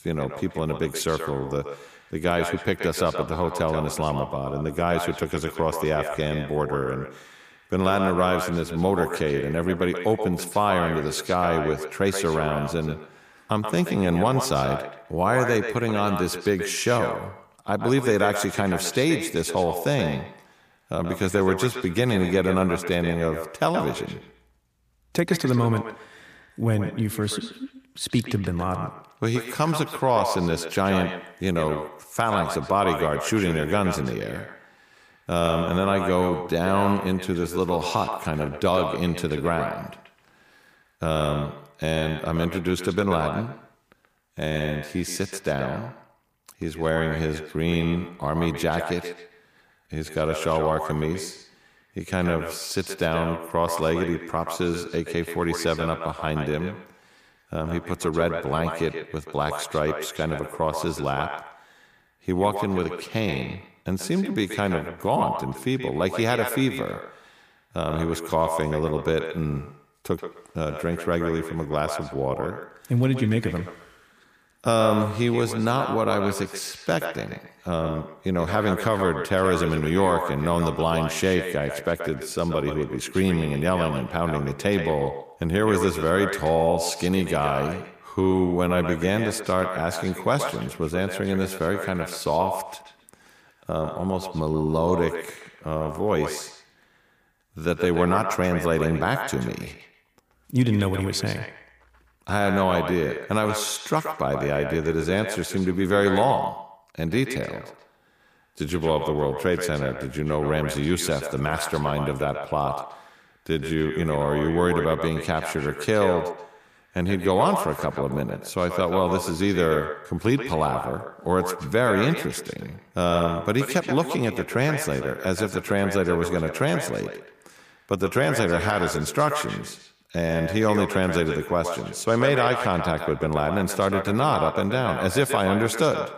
you know people in a big circle the the guys who picked us up at the hotel in islamabad and the guys who took us across the afghan border and Bin Laden arrives in this motorcade and everybody opens fire into the sky with tracer rounds, and I'm thinking in on one side, why are they putting on this big show? I believe they'd actually kind of staged this whole thing uh, because they were just beginning to get an understanding of television. Take us to the moment when you first speak to bin Laden. Well he comes across in this giant, you know, phalanx of bodyguards shooting their guns in the air. Um, and then I go down into this little hut, kind of dug into the ground. Um, and I'm introduced to Bin Laden. And he sits down. He's wearing his green army jacket, he's got a shawar kamis. He kind of sits down cross legged. He props his AK 47 up behind him. Um, he puts a red blanket with black stripes kind of across his lap. He walked in with a cane and seemed to be kind of gaunt and feeble like he had a fever um, he was coughing a little bit and took uh, drinks regularly from a glass of water and what did you make of him. Um, he was not what i was expecting um, you know having covered terrorism in new york and known the blind shake i expected somebody who would be screaming and yelling and pounding the table and here was this very tall skinny guy who when i began to start asking questions was answering in this very kind of soft. Um, almost melodic uh, voice that they were not translating back to me. you didn't know what he was saying. i had no idea and i was struck by the idea that his answer seemed to be very long and detailed did you blow up the world trade center did you know ramzi youssef the mastermind of that plot did you you know are you worried about being captured or killed. And he'd go on for a couple of minutes. So I thought, well, this is either complete palaver or it's very interesting. Um, but he kept looking at the translator as if the translator was going to translate. But the translator had his instructions and he only translated the questions. So I made eye contact with Bin Laden and started to nod up and down as if I understood.